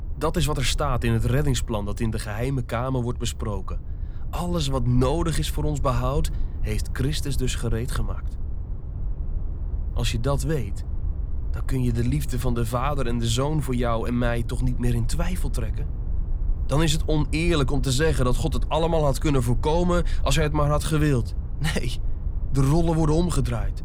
Dat is wat er staat in het reddingsplan dat in de geheime kamer wordt besproken. Alles wat nodig is voor ons behoud heeft Christus dus gereed gemaakt. Als je dat weet, dan kun je de liefde van de Vader en de Zoon voor jou en mij toch niet meer in twijfel trekken. Dan is het oneerlijk om te zeggen dat God het allemaal had kunnen voorkomen als hij het maar had gewild. Nee, de rollen worden omgedraaid.